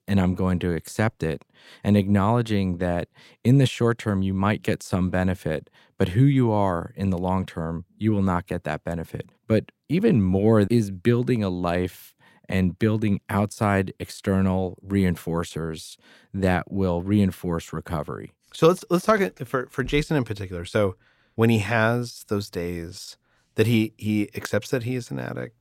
and I'm going to accept it. And acknowledging that in the short term, you might get some benefit, but who you are in the long term, you will not get that benefit. But even more is building a life. And building outside external reinforcers that will reinforce recovery. So let's let's talk for, for Jason in particular. So when he has those days that he, he accepts that he is an